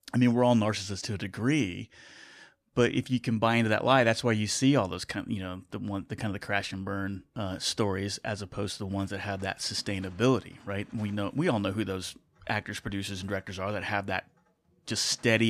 I mean, we're all narcissists to a degree, but if you can buy into that lie, that's why you see all those kind of you know, the one the kind of the crash and burn uh stories as opposed to the ones that have that sustainability, right? And we know we all know who those actors, producers, and directors are that have that just steady